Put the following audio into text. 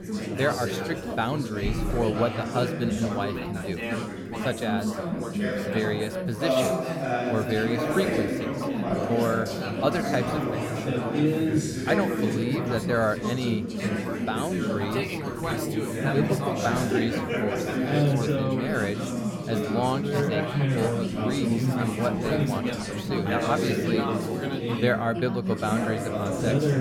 there are strict boundaries for what the husband and wife can do, such as various positions or various frequencies or other types of things. I don't believe that there are any boundaries, biblical boundaries for sex within marriage, as long as a couple agrees on what they want to pursue. Now, obviously, there are biblical boundaries upon sex